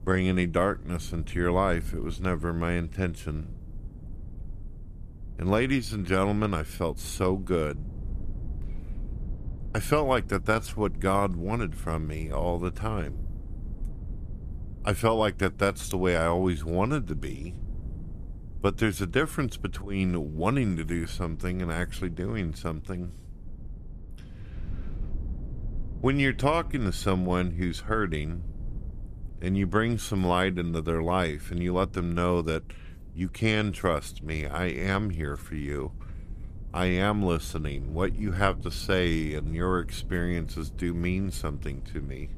bring any darkness into your life, it was never my intention. And ladies and gentlemen, I felt so good. I felt like that that's what God wanted from me all the time. I felt like that that's the way I always wanted to be. But there's a difference between wanting to do something and actually doing something. When you're talking to someone who's hurting and you bring some light into their life and you let them know that you can trust me. I am here for you. I am listening. What you have to say and your experiences do mean something to me.